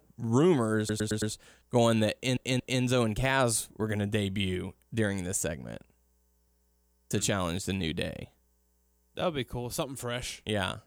rumors. Going that Enzo and Kaz were going to debut during this segment to challenge the new day. That would be cool. Something fresh. Yeah.